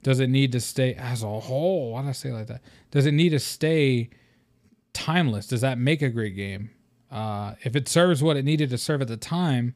does it need to stay as a whole why do i say it like that does it need to stay timeless does that make a great game uh, if it serves what it needed to serve at the time